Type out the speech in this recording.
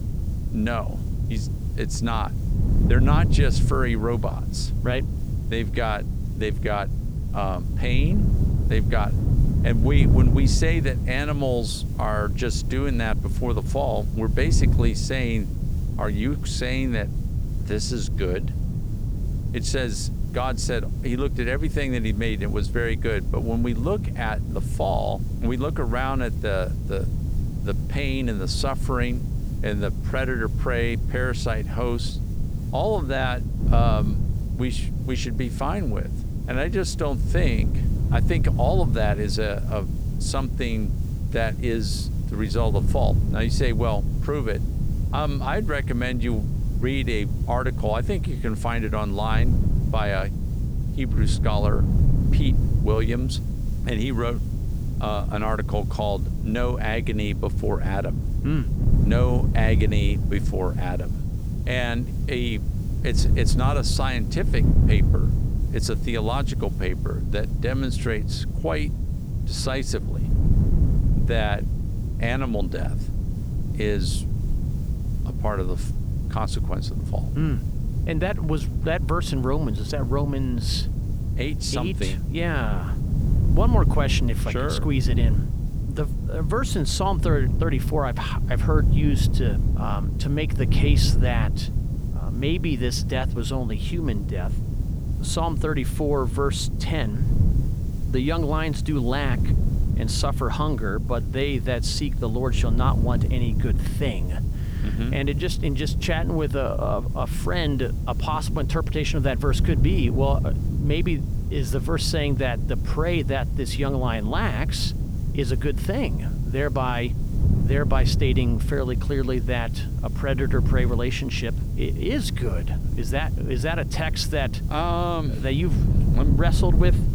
No, he's, it's not. They're not just furry robots. Right. They've got, they've got um, pain. They've got, and we, when we say that animals are just doing that before the fall, we're basically saying, are you saying that this is good? It says, god said he looked at everything that he made and it was very good but when we look at the fall and we look around at the, the, the pain and the suffering and the predator prey parasite host all of that um, we, sh- we should be fine with and i just don't think i think all of that is a, a something that is the result of fall. now you say well prove it um, i'd recommend you read a article i think you can find it online by a Hebrew scholar Pete Williams, and he wrote uh, an article called "No Agony before Adam." Hmm. No Agony before Adam." and a it's it's not a scientific paper. It's a theological paper that demonstrates quite decisively that animal death is a part of the f- consequence of the fall. Hmm. And that was that verse in Romans. Is that Romans eight eight? something? Yeah. One more question, if I can squeeze it in. The verse in Psalm thirty-four, I've I've heard used to um, to make the case that uh, maybe this death was only human death. Psalm thirty-four, verse ten. The young lions do lack and suffer hunger but they that seek the lord shall not want any good thing mm-hmm. and in just in just chatting with a, a, a friend a possible interpretation of that verse could be well maybe is the verse saying that the prey that this young lion lacks is a good thing thereby thereby stating fairly clearly that a predator-prey relationship is good is that, is that a text that um, that you've me, wrestled with